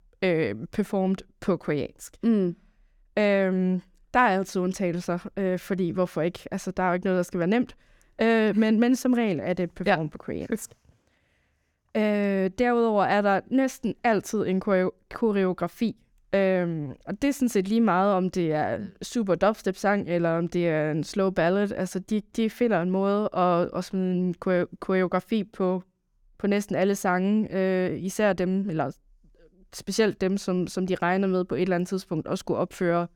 øh, performet på koreansk. Mm. Øh, der er altid undtagelser, øh, fordi hvorfor ikke? Altså der er jo ikke noget der skal være nemt. Øh, men men som regel er det perforant ja. på koreansk. Øh, derudover er der næsten altid en koreografi. Øh, og det er sådan set lige meget, om det er super dubstep-sang, eller om det er en slow ballet. Altså, de, de finder en måde, og sådan en koreografi på, på næsten alle sange. Øh, især dem, eller specielt dem, som som de regner med på et eller andet tidspunkt, også skulle opføre